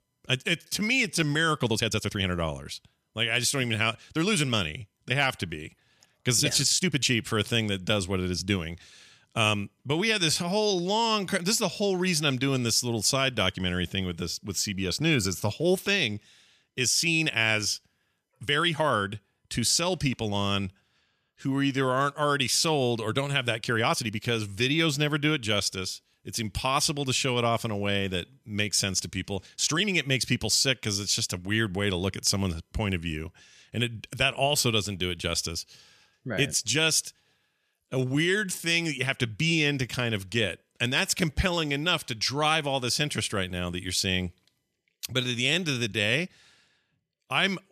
It, it, to me, it's a miracle those headsets are three hundred dollars. Like I just don't even how they're losing money. They have to be because yeah. it's just stupid cheap for a thing that does what it is doing. Um, but we had this whole long this is the whole reason I'm doing this little side documentary thing with this with CBS News it's the whole thing is seen as very hard to sell people on who either aren't already sold or don't have that curiosity because videos never do it justice it's impossible to show it off in a way that makes sense to people streaming it makes people sick because it's just a weird way to look at someone's point of view and it that also doesn't do it justice right it's just a weird thing that you have to be in to kind of get. And that's compelling enough to drive all this interest right now that you're seeing. But at the end of the day, I'm